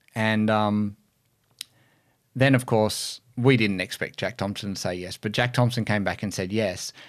and um then of course we didn't expect Jack Thompson to say yes, but Jack Thompson came back and said yes,